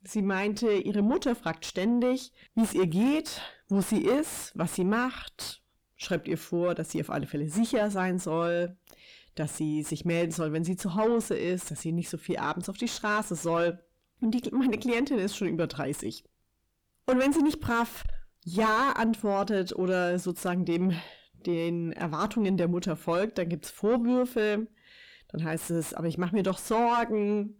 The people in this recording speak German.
Sie meinte, ihre Mutter fragt ständig, wie es ihr geht, wo sie ist, was sie macht, schreibt ihr vor, dass sie auf alle Fälle sicher sein soll, dass sie sich melden soll, wenn sie zu Hause ist, dass sie nicht so viel abends auf die Straße soll. Und die, meine Klientin ist schon über 30. Und wenn sie nicht brav ja antwortet oder sozusagen dem den Erwartungen der Mutter folgt, dann gibt's Vorwürfe. Dann heißt es: Aber ich mache mir doch Sorgen